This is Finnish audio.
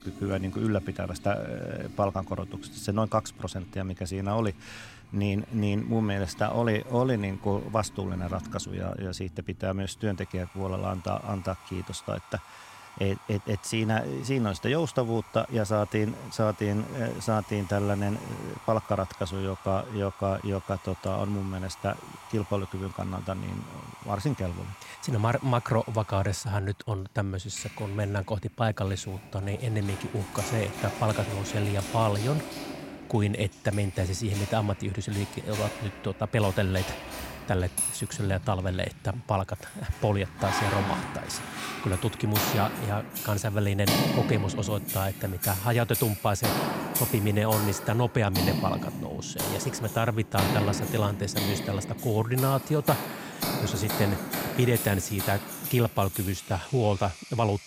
niin kuin ylläpitävästä palkankorotuksesta, se noin 2 prosenttia, mikä siinä oli, niin, niin mun mielestä oli, oli, oli niin kuin vastuullinen ratkaisu ja, ja, siitä pitää myös työntekijän puolella antaa, antaa kiitosta, että et, et, et siinä, siinä, on sitä joustavuutta ja saatiin, saatiin, saatiin tällainen palkkaratkaisu, joka, joka, joka tota, on mun mielestä kilpailukyvyn kannalta niin varsin kelvollinen. Siinä makrovakaudessahan nyt on tämmöisessä, kun mennään kohti paikallisuutta, niin ennemminkin uhka se, että palkat nousee liian paljon kuin että mentäisiin siihen, mitä ammattiyhdysliike ovat nyt tuota pelotelleet. Tälle syksyllä ja talvelle, että palkat poljettaisi ja romahtaisi. Kyllä tutkimus ja, ja kansainvälinen kokemus osoittaa, että mitä hajautetumpaa se sopiminen on, niin sitä nopeammin ne palkat nousee. Ja siksi me tarvitaan tällaisessa tilanteessa myös tällaista koordinaatiota, jossa sitten pidetään siitä kilpailukyvystä huolta